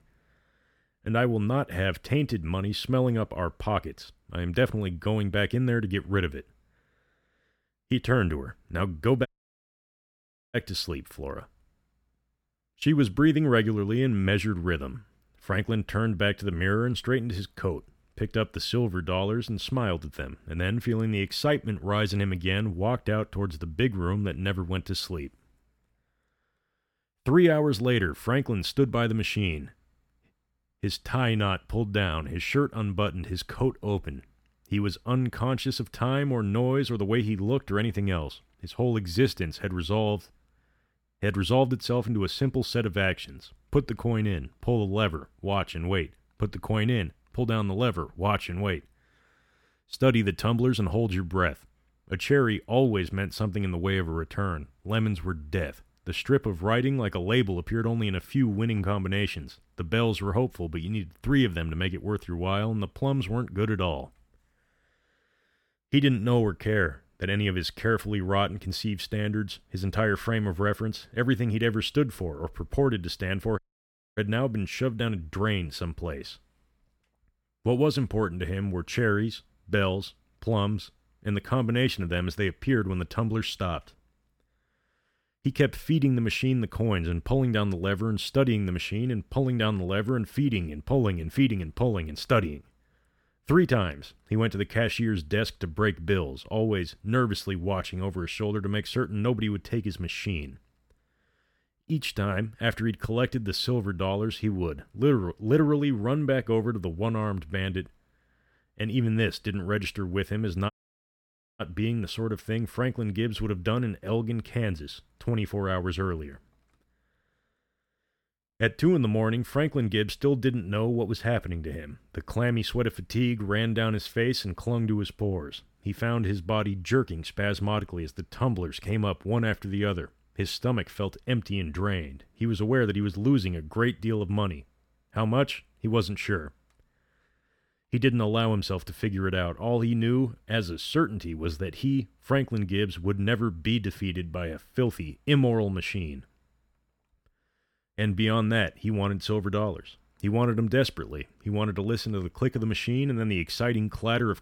And I will not have tainted money smelling up our pockets. I am definitely going back in there to get rid of it." He turned to her. "Now go back to sleep, Flora." She was breathing regularly in measured rhythm. Franklin turned back to the mirror and straightened his coat picked up the silver dollars and smiled at them and then feeling the excitement rise in him again walked out towards the big room that never went to sleep 3 hours later franklin stood by the machine his tie knot pulled down his shirt unbuttoned his coat open he was unconscious of time or noise or the way he looked or anything else his whole existence had resolved had resolved itself into a simple set of actions put the coin in pull the lever watch and wait put the coin in Pull down the lever. Watch and wait. Study the tumblers and hold your breath. A cherry always meant something in the way of a return. Lemons were death. The strip of writing, like a label, appeared only in a few winning combinations. The bells were hopeful, but you needed three of them to make it worth your while, and the plums weren't good at all. He didn't know or care that any of his carefully wrought and conceived standards, his entire frame of reference, everything he'd ever stood for or purported to stand for, had now been shoved down a drain someplace. What was important to him were cherries, bells, plums, and the combination of them as they appeared when the tumbler stopped. He kept feeding the machine the coins and pulling down the lever and studying the machine and pulling down the lever and feeding and pulling and feeding and pulling and studying. Three times he went to the cashier's desk to break bills, always nervously watching over his shoulder to make certain nobody would take his machine. Each time, after he'd collected the silver dollars, he would, literally, run back over to the one armed bandit, and even this didn't register with him as not being the sort of thing Franklin Gibbs would have done in Elgin, Kansas, twenty four hours earlier. At two in the morning, Franklin Gibbs still didn't know what was happening to him. The clammy sweat of fatigue ran down his face and clung to his pores. He found his body jerking spasmodically as the tumblers came up one after the other. His stomach felt empty and drained. He was aware that he was losing a great deal of money. How much? He wasn't sure. He didn't allow himself to figure it out. All he knew as a certainty was that he, Franklin Gibbs, would never be defeated by a filthy, immoral machine. And beyond that, he wanted silver dollars. He wanted them desperately. He wanted to listen to the click of the machine and then the exciting clatter of